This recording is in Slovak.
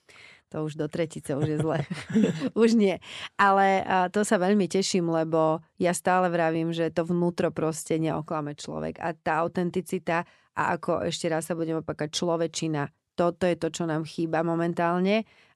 To už do tretice už je zle. už nie. Ale to sa veľmi teším, lebo ja stále vravím, že to vnútro proste neoklame človek a tá autenticita a ako ešte raz sa budem opakať, človečina toto je to, čo nám chýba momentálne